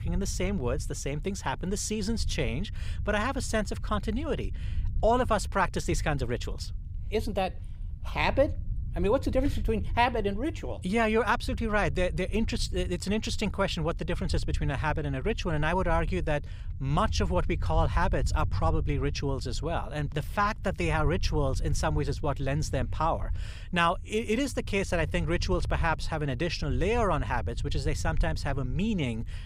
in the same woods the same things happen the seasons change but i have a sense of continuity all of us practice these kinds of rituals. isn't that habit. I mean, what's the difference between habit and ritual? Yeah, you're absolutely right. They're, they're inter- it's an interesting question what the difference is between a habit and a ritual. And I would argue that much of what we call habits are probably rituals as well. And the fact that they are rituals, in some ways, is what lends them power. Now, it, it is the case that I think rituals perhaps have an additional layer on habits, which is they sometimes have a meaning